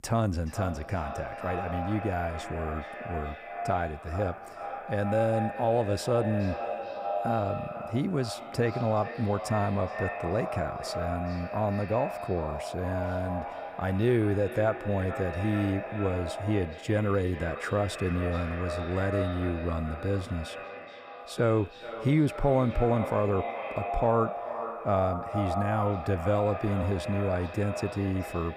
tons and tons of contact, right? I mean, you guys were, were tied at the hip. And then all of a sudden, um, he was taking a lot more time up at the lake house and on the golf course, and I knew that at that point that he was he had generated that trust in you and was letting you run the business. So he was pulling pulling farther apart. Um, he's now developing his new identity for